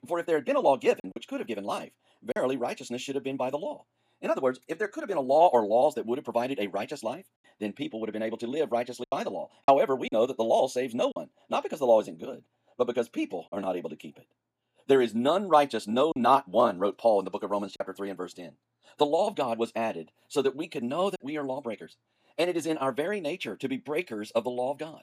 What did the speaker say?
"for if there had been a law given which could have given life, verily righteousness should have been by the law." in other words, if there could have been a law or laws that would have provided a righteous life. Then people would have been able to live righteously by the law. However, we know that the law saves no one, not because the law isn't good, but because people are not able to keep it. There is none righteous, no, not one, wrote Paul in the book of Romans, chapter 3, and verse 10. The law of God was added so that we could know that we are lawbreakers. And it is in our very nature to be breakers of the law of